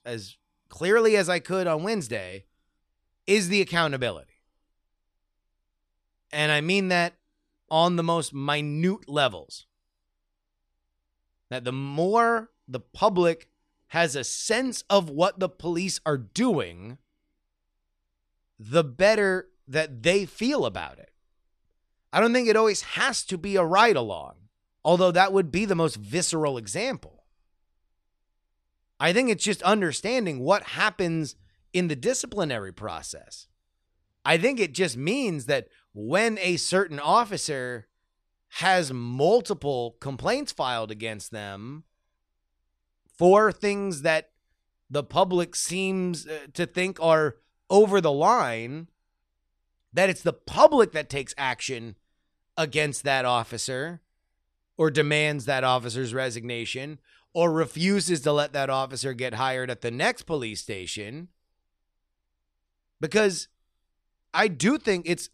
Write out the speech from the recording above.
as clearly as I could on Wednesday. Is the accountability. And I mean that on the most minute levels. That the more the public has a sense of what the police are doing, the better that they feel about it. I don't think it always has to be a ride along, although that would be the most visceral example. I think it's just understanding what happens. In the disciplinary process, I think it just means that when a certain officer has multiple complaints filed against them for things that the public seems to think are over the line, that it's the public that takes action against that officer or demands that officer's resignation or refuses to let that officer get hired at the next police station. Because I do think it's,